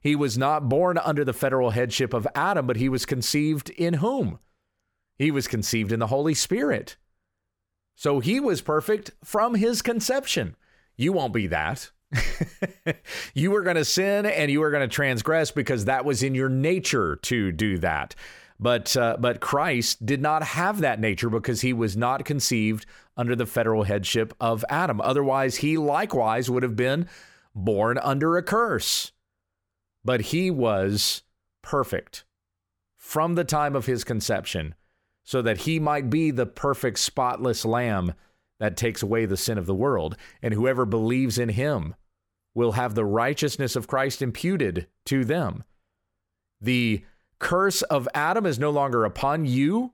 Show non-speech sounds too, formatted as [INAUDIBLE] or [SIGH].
he was not born under the federal headship of adam but he was conceived in whom he was conceived in the holy spirit so he was perfect from his conception you won't be that [LAUGHS] you were going to sin and you were going to transgress because that was in your nature to do that but uh, but Christ did not have that nature because he was not conceived under the federal headship of Adam otherwise he likewise would have been born under a curse but he was perfect from the time of his conception so that he might be the perfect spotless lamb that takes away the sin of the world and whoever believes in him will have the righteousness of Christ imputed to them the curse of adam is no longer upon you